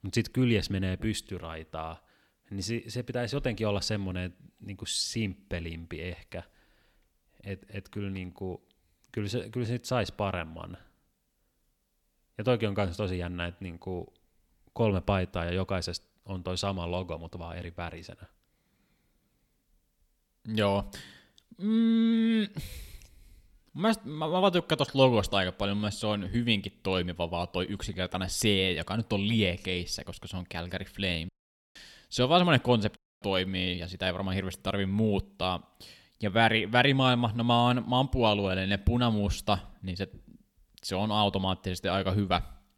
mutta sit kyljes menee pystyraitaa, niin se, se pitäisi jotenkin olla semmoinen niinku simppelimpi ehkä, että et, et kyllä, niinku, kyl se, kyl se saisi paremman. Ja toki on myös tosi jännä, että niinku kolme paitaa ja jokaisesta on toi sama logo, mutta vaan eri värisenä. Joo. Mm. Mielestä, mä, mä, mä vaan tykkään logosta aika paljon, mä se on hyvinkin toimiva vaan toi yksinkertainen C, joka nyt on liekeissä, koska se on Calgary Flames, se on vaan semmoinen konsepti, toimii, ja sitä ei varmaan hirveästi tarvi muuttaa. Ja väri, värimaailma, no mä oon, mä oon ne punamusta, niin se, se, on automaattisesti aika hyvä,